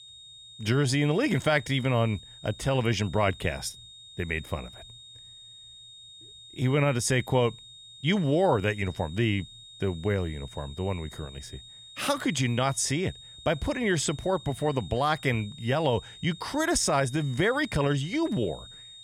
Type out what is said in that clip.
jersey in the league. In fact, even on a television broadcast, they made fun of it. He went on to say, "Quote: You wore that uniform, the, the whale uniform, the one we currently see. How could you not see it? By putting your support before the black and yellow, you criticized the very colors you wore.